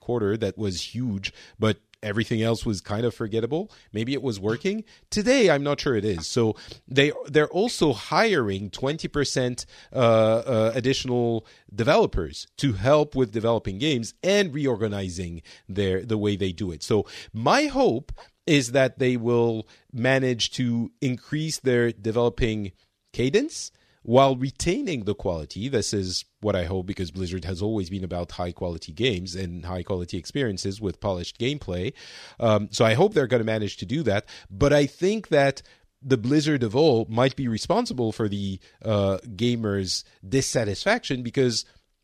quarter that was huge but everything else was kind of forgettable maybe it was working today i'm not sure it is so they they're also hiring 20% uh, uh, additional developers to help with developing games and reorganizing their the way they do it so my hope is that they will manage to increase their developing cadence while retaining the quality. This is what I hope because Blizzard has always been about high quality games and high quality experiences with polished gameplay. Um, so I hope they're going to manage to do that. But I think that the Blizzard of all might be responsible for the uh, gamers' dissatisfaction because